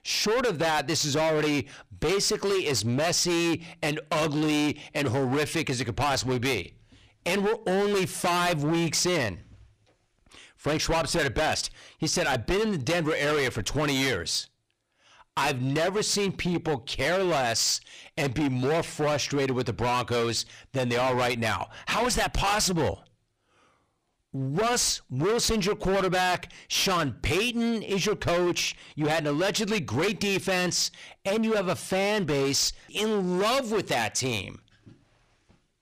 Short of that, this is already basically as messy and ugly and horrific as it could possibly be. And we're only five weeks in. Frank Schwab said it best. He said, I've been in the Denver area for twenty years. I've never seen people care less and be more frustrated with the Broncos than they are right now. How is that possible? Russ Wilson's your quarterback. Sean Payton is your coach. You had an allegedly great defense, and you have a fan base in love with that team.